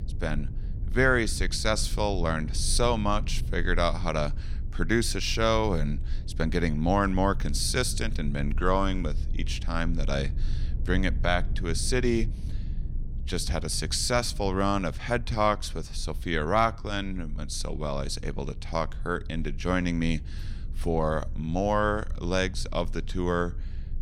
been very successful. Learned so much. Figured out how to produce a show and it's been getting more and more consistent and been growing with each time that i bring it back to a city just had a successful run of head talks with sophia rockland went so well i was able to talk her into joining me for more legs of the tour